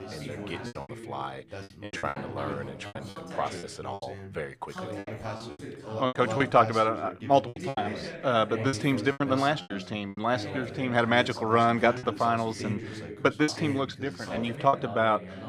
and they're getting it on the fly and trying to learn and trying to process it all very quickly well and coach we've talked about it multiple times uh, but this team's different than last year's team and last year's team had a magical run got to the finals and but this team looks different and you've talked about